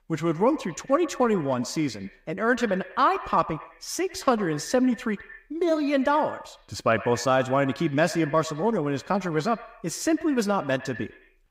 which would run through 2021 season and earned him an eye-popping 673 million dollars despite both sides wanting to keep messi in barcelona when his contract was up it simply was not meant to be